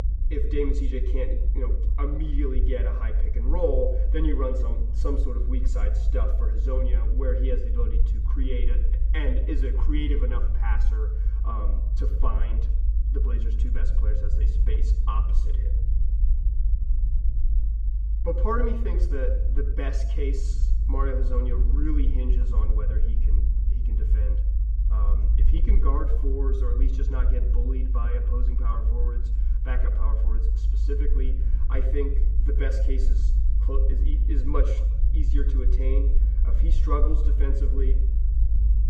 if Damon CJ can't you know immediately get a high pick and roll, then you run some some sort of weak side stuff for Hazonia where he has the ability to create it and is a creative enough passer um, to find the Blazers' two best players as they space opposite him. But part of me thinks that the best case, Mario Hazonia, really hinges on whether he can he can defend. Um, if he can guard fours or at least just not get bullied by opposing power forwards, backup power forwards specifically, I think the best case is, clo- is, e- is much easier to attain. If he struggles defensively,